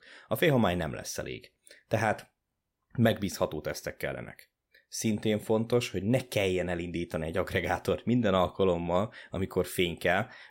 A félhomály nem lesz elég. Tehát megbízható tesztek kellenek. Szintén fontos, hogy ne kelljen elindítani egy agregátort minden alkalommal, amikor fény kell,